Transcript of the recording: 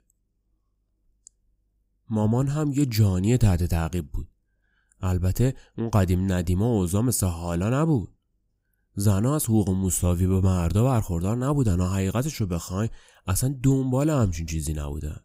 مامان هم یه جانی تحت تعقیب بود البته اون قدیم ندیمه و اوزا مثل حالا نبود زنها از حقوق مساوی به مردها برخوردار نبودن و حقیقتش رو بخواین اصلا دنبال همچین چیزی نبودن